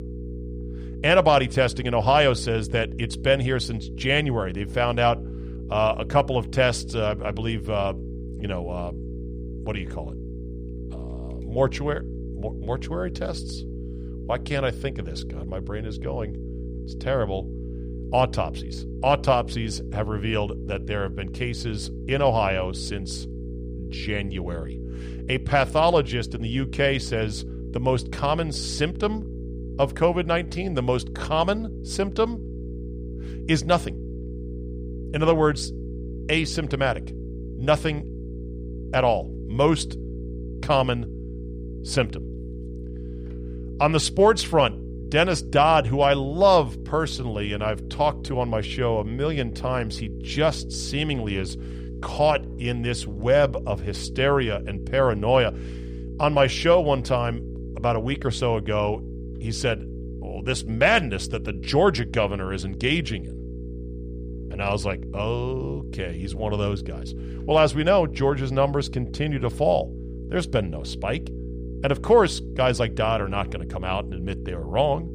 Antibody testing in Ohio says that it's been here since January. They found out uh, a couple of tests. Uh, I believe uh, you know uh, what do you call it? Uh, mortuary, mor- mortuary tests. Why can't I think of this? God, my brain is going. It's terrible. Autopsies. Autopsies have revealed that there have been cases in Ohio since January. A pathologist in the UK says the most common symptom of COVID 19, the most common symptom, is nothing. In other words, asymptomatic, nothing at all. Most common symptom. On the sports front, Dennis Dodd, who I love personally and I've talked to on my show a million times, he just seemingly is caught in this web of hysteria and paranoia. On my show, one time, about a week or so ago, he said, oh, "This madness that the Georgia governor is engaging in," and I was like, "Okay, he's one of those guys." Well, as we know, Georgia's numbers continue to fall. There's been no spike. And of course, guys like Dodd are not going to come out and admit they were wrong.